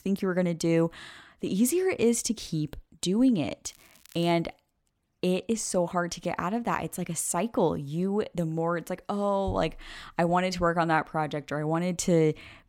think you were going to do the easier it is to keep doing it and it is so hard to get out of that it's like a cycle you the more it's like oh like i wanted to work on that project or i wanted to